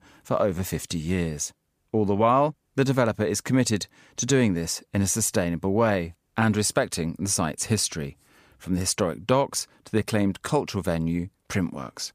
for over 50 years. All the while, the developer is committed to doing this in a sustainable way and respecting the site's history, from the historic docks to the acclaimed cultural venue, Printworks.